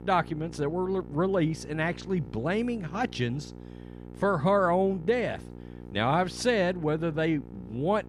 documents that were l- released and actually blaming Hutchins for her own death. Now, I've said whether they want